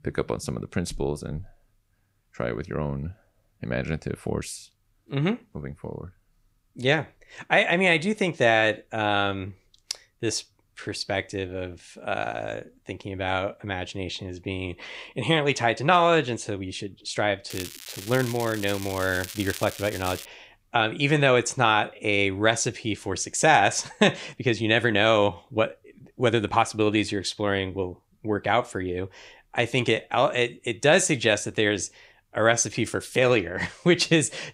pick up on some of the principles and try it with your own imaginative force mm-hmm. moving forward. Yeah. I, I mean I do think that um, this perspective of uh, thinking about imagination is being inherently tied to knowledge, and so we should strive to to learn more, know more, be reflective about your knowledge, um, even though it's not a recipe for success, because you never know what whether the possibilities you're exploring will work out for you. I think it it it does suggest that there's a recipe for failure which is